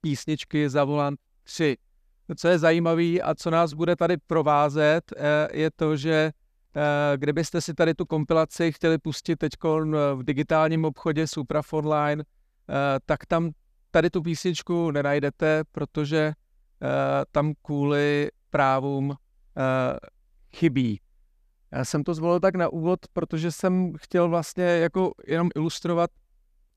písničky za volant 3. Co je zajímavé a co nás bude tady provázet, je to, že uh, kdybyste si tady tu kompilaci chtěli pustit teď v digitálním obchodě Suprafonline, Online, uh, tak tam. Tady tu písničku nenajdete, protože tam kvůli právům chybí. Já jsem to zvolil tak na úvod, protože jsem chtěl vlastně jako jenom ilustrovat,